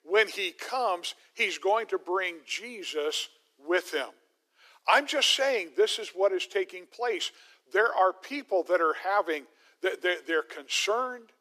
when he comes, he's going to bring Jesus with him. I'm just saying this is what is taking place. There are people that are having they're concerned.